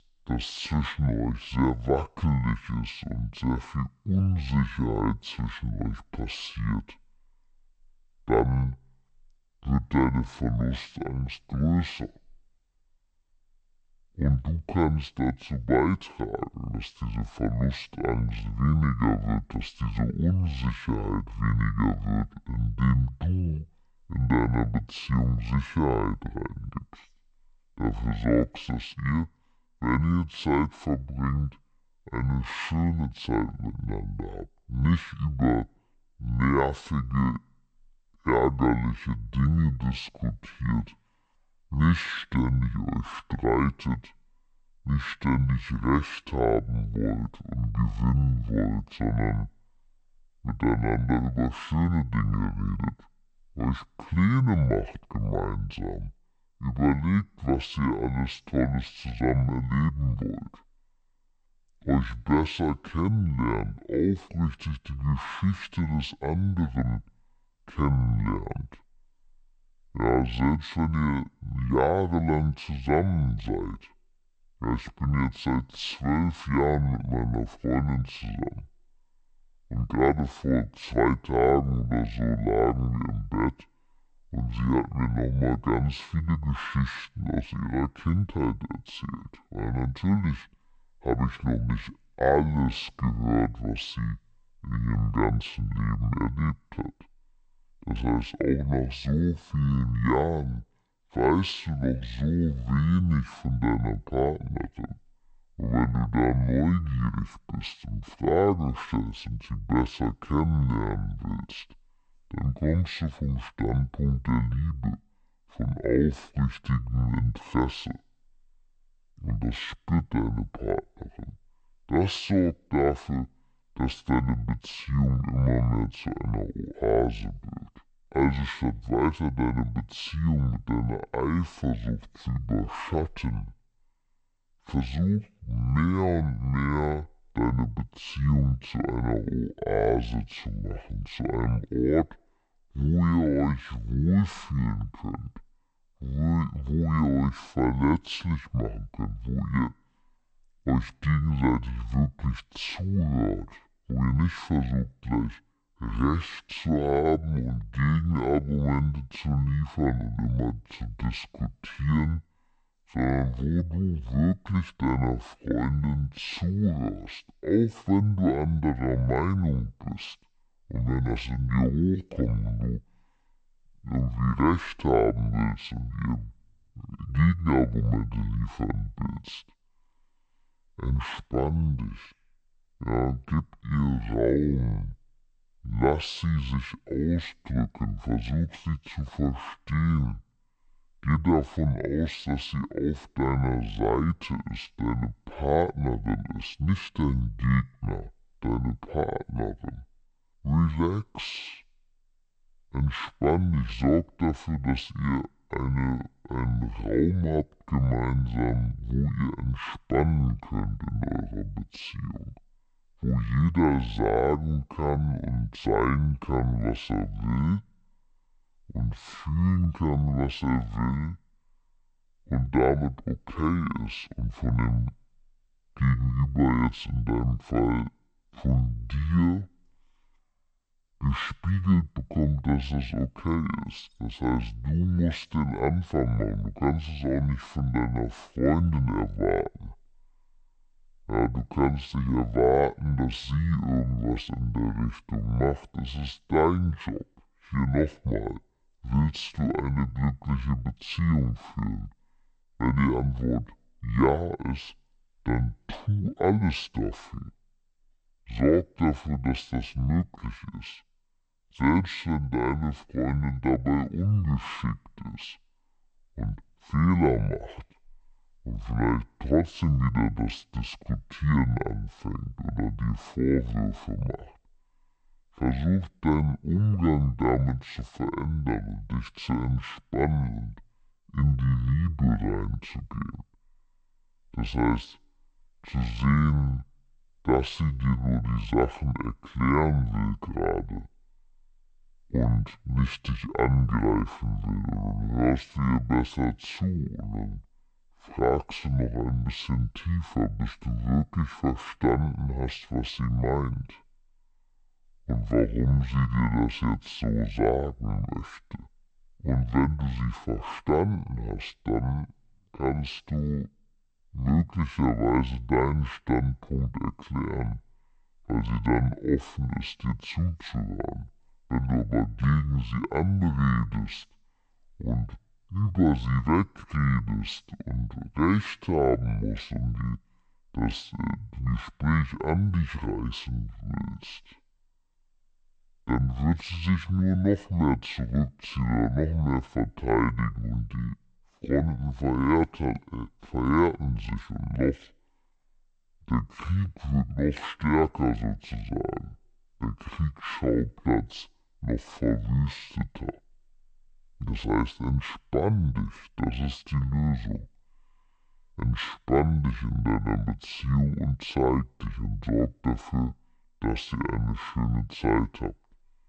das zwischen euch sehr wackelig ist und sehr viel Unsicherheit zwischen euch passiert, dann wird deine Verlustangst größer. Und du kannst dazu beitragen, dass diese Verlustangst weniger wird, dass diese Unsicherheit weniger wird, indem du in deiner Beziehung Sicherheit reingibst. Dafür sorgst, dass ihr, wenn ihr Zeit verbringt, eine schöne Zeit miteinander habt, nicht über nervige, ärgerliche Dinge diskutiert, nicht ständig euch streitet, nicht ständig recht haben wollt und gewinnen wollt, sondern miteinander über schöne Dinge redet, euch Pläne macht gemeinsam, überlegt, was ihr alles Tolles zusammen erleben wollt euch besser kennenlernt, aufrichtig die Geschichte des anderen kennenlernt. Ja, selbst wenn ihr jahrelang zusammen seid. Ja, ich bin jetzt seit zwölf Jahren mit meiner Freundin zusammen und gerade vor zwei Tagen oder so lagen wir im Bett und sie hat mir noch mal ganz viele Geschichten aus ihrer Kindheit erzählt. Weil natürlich habe ich noch nicht alles gehört, was sie in ihrem ganzen Leben erlebt hat. Das heißt, auch nach so vielen Jahren weißt du noch so wenig von deiner Partnerin und wenn du da neugierig bist und Fragen stellst und sie besser kennenlernen willst dann kommst du vom Standpunkt der Liebe von aufrichtigem Interesse und das spürt deine Partnerin das sorgt dafür dass deine Beziehung immer mehr zu einer oase wird also statt weiter deine Beziehung mit deiner eifersucht zu überschatten versuch mehr und mehr deine Beziehung zu einer oase zu machen zu einem ort wo ihr euch wohlfühlen könnt wo, wo ihr euch verletzlich machen könnt wo ihr euch gegenseitig wirklich zuhört wo ihr nicht versucht gleich recht zu haben und gegenargumente zu liefern und immer zu diskutieren sondern wo du wirklich deiner Freundin zuhörst, auch wenn du anderer Meinung bist und wenn das in dir hochkommt und du irgendwie Recht haben willst und ihr Gegenargumente liefern willst. Entspann dich, ja, gib ihr Raum, lass sie sich ausdrücken, versuch sie zu verstehen. Geh davon aus, dass sie auf deiner Seite ist, deine Partnerin ist, nicht dein Gegner, deine Partnerin. Relax, entspann dich, sorg dafür, dass ihr eine, einen Raum habt gemeinsam, wo ihr entspannen könnt in eurer Beziehung wo jeder sagen kann und sein kann, was er will und fühlen kann, was er will und damit okay ist und von dem Gegenüber jetzt in deinem Fall von dir gespiegelt bekommt, dass das okay ist. Das heißt, du musst den Anfang machen. Du kannst es auch nicht von deiner Freundin erwarten. Ja, du kannst nicht erwarten, dass sie irgendwas in der Richtung macht. Es ist dein Job. Hier nochmal, willst du eine glückliche Beziehung führen? Wenn die Antwort ja ist, dann tu alles dafür. Sorg dafür, dass das möglich ist. Selbst wenn deine Freundin dabei ungeschickt ist, und Fehler macht und vielleicht trotzdem wieder das Diskutieren anfängt oder dir Vorwürfe macht. Versuch deinen Umgang damit zu verändern und dich zu entspannen und in die Liebe reinzugehen. Das heißt, zu sehen, dass sie dir nur die Sachen erklären will gerade und nicht dich angreifen will und dann hörst du ihr besser zu und dann fragst du noch ein bisschen tiefer, bis du wirklich verstanden hast, was sie meint und warum sie dir das jetzt so sagen möchte. Und wenn du sie verstanden hast, dann kannst du möglicherweise deinen Standpunkt erklären. Weil sie dann offen ist, dir zuzuhören. Wenn du aber gegen sie anredest und über sie wegredest und Recht haben musst und die, das äh, Gespräch an dich reißen willst, dann wird sie sich nur noch mehr zurückziehen oder noch mehr verteidigen und die Fronten verhärten äh, sich und noch der Krieg wird noch stärker sozusagen. Der Kriegsschauplatz noch verwüsteter. Das heißt, entspann dich, das ist die Lösung. Entspann dich in deiner Beziehung und zeig dich und sorg dafür, dass ihr eine schöne Zeit habt.